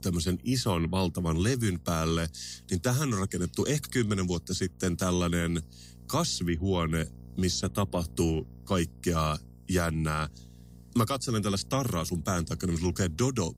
tämmöisen ison, valtavan levyn päälle. Niin tähän on rakennettu ehkä 10 vuotta sitten tällainen kasvihuone, missä tapahtuu kaikkea jännää. Mä katselen tällä starraa sun pään takana, lukee